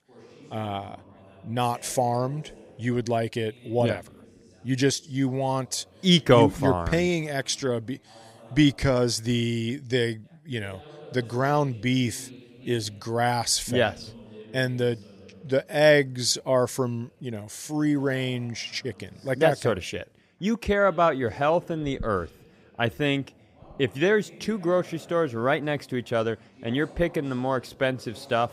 uh, not farmed. You would like it. Whatever. Yep. You just you want eco farm. You, you're paying extra be- because the the you know the ground beef is grass fed yes. and the, the eggs are from you know free range chicken like that, that sort kind of, of shit. shit you care about your health and the earth i think if there's two grocery stores right next to each other and you're picking the more expensive stuff